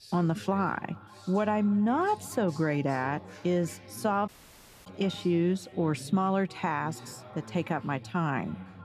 on the fly. What I'm not so great at. Is solving issues or smaller tasks that take up my time,